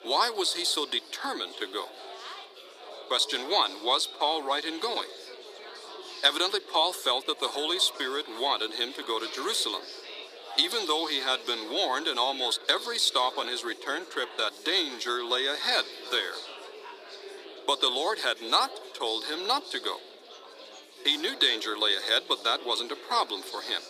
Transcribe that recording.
why was he so determined to go? Question one Was Paul right in going? Evidently, Paul felt that the Holy Spirit wanted him to go to Jerusalem, even though he had been warned in almost every stop on his return trip that danger lay ahead there. But the Lord had not told him not to go. He knew danger lay ahead, but that wasn't a problem for him.